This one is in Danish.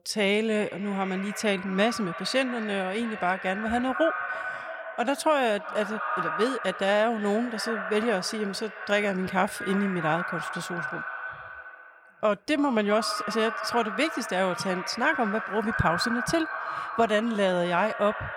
tale. Og nu har man lige talt en masse med patienterne og egentlig bare gerne vil have noget ro. Og der tror jeg, at, eller ved, at der er jo nogen, der så vælger at sige, jamen så drikker jeg min kaffe inde i mit eget konsultationsrum og det må man jo også, altså jeg tror det vigtigste er jo at tage en snak om, hvad bruger vi pauserne til hvordan lader jeg op